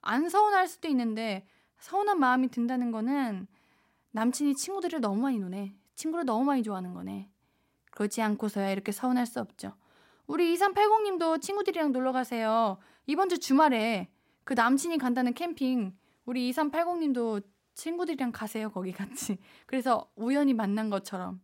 안 서운할 수도 있는데 서운한 마음이 든다는 거는 남친이 친구들을 너무 많이 노네 친구를 너무 많이 좋아하는 거네 그렇지 않고서야 이렇게 서운할 수 없죠 우리 2380님도 친구들이랑 놀러가세요 이번 주 주말에 그 남친이 간다는 캠핑 우리 2380님도 친구들이랑 가세요 거기 같이 그래서 우연히 만난 것처럼